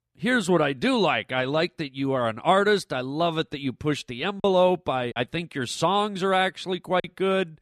Here's what I do like. I like that you are an artist. I love it that you push the envelope. I, I think your songs are actually quite good.